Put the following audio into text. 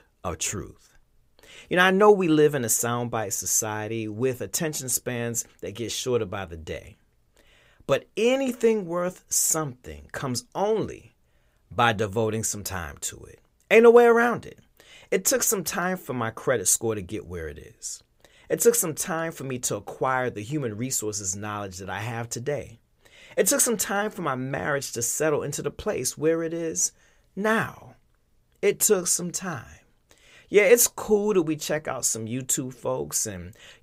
Of truth. You know, I know we live in a soundbite society with attention spans that get shorter by the day. But anything worth something comes only by devoting some time to it. Ain't no way around it. It took some time for my credit score to get where it is. It took some time for me to acquire the human resources knowledge that I have today. It took some time for my marriage to settle into the place where it is now. It took some time yeah it's cool that we check out some youtube folks and